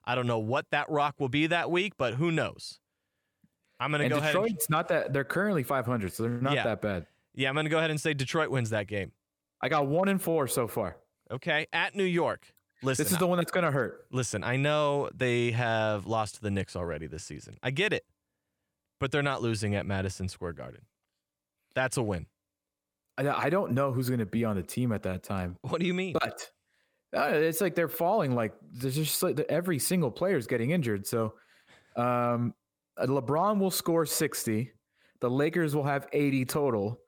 I don't know what that rock will be that week, but who knows? I'm going to go Detroit's ahead. And, not that. They're currently 500, so they're not yeah. that bad. Yeah, I'm going to go ahead and say Detroit wins that game. I got one in four so far. Okay. At New York. Listen. This is the I, one that's going to hurt. Listen, I know they have lost to the Knicks already this season. I get it, but they're not losing at Madison Square Garden. That's a win. I don't know who's going to be on the team at that time. What do you mean? But. It's like they're falling. Like there's just like, every single player is getting injured. So um, LeBron will score sixty. The Lakers will have eighty total